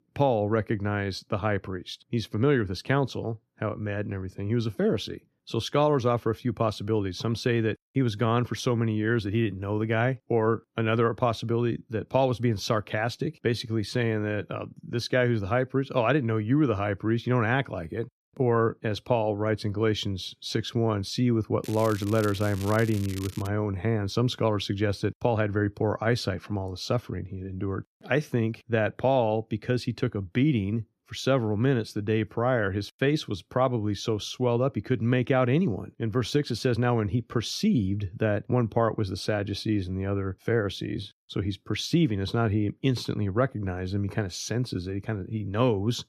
Paul recognize the high priest? He's familiar with his counsel, how it met and everything. He was a Pharisee so scholars offer a few possibilities some say that he was gone for so many years that he didn't know the guy or another possibility that paul was being sarcastic basically saying that uh, this guy who's the high priest oh i didn't know you were the high priest you don't act like it or as paul writes in galatians 6.1 see with what large letters i am writing you with my own hand some scholars suggest that paul had very poor eyesight from all the suffering he had endured i think that paul because he took a beating for several minutes the day prior, his face was probably so swelled up he couldn't make out anyone. In verse 6, it says, Now, when he perceived that one part was the Sadducees and the other Pharisees so he's perceiving it's not he instantly recognizes him he kind of senses it he kind of he knows